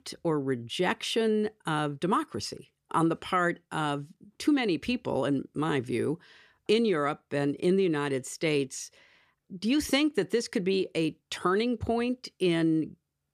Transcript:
or rejection of democracy on the part of too many people, in my view, in Europe and in the United States. Do you think that this could be a turning point in